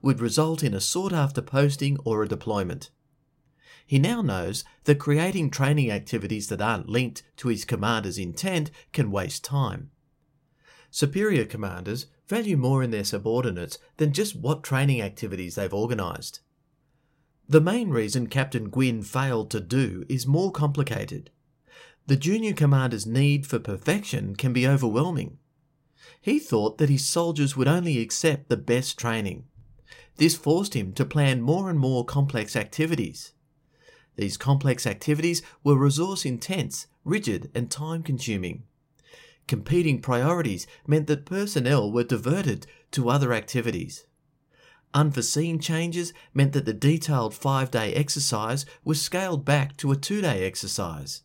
would result in a sought after posting or a deployment. He now knows that creating training activities that aren't linked to his commander's intent can waste time. Superior commanders value more in their subordinates than just what training activities they've organized. The main reason Captain Gwyn failed to do is more complicated. The junior commander's need for perfection can be overwhelming. He thought that his soldiers would only accept the best training. This forced him to plan more and more complex activities. These complex activities were resource intense, rigid, and time consuming. Competing priorities meant that personnel were diverted to other activities. Unforeseen changes meant that the detailed five day exercise was scaled back to a two day exercise.